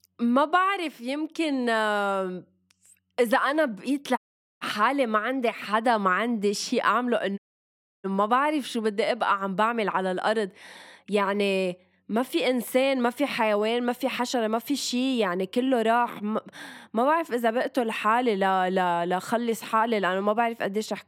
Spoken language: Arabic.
ما بعرف يمكن إذا أنا بقيت لحالي ما عندي حدا ما عندي شيء أعمله إنه ما بعرف شو بدي أبقى عم بعمل على الأرض يعني ما في إنسان ما في حيوان ما في حشرة ما في شيء يعني كله راح ما, ما بعرف إذا بقته لحالي لا, لا لا خلص حالي لأنه ما بعرف قديش رح